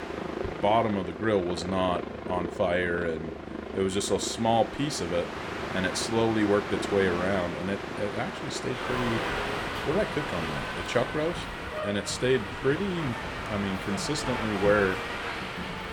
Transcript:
bottom of the grill was not on fire and it was just a small piece of it and it slowly worked its way around and it, it actually stayed pretty. What did I cook on that? A chuck roast? And it stayed pretty, I mean, consistently where,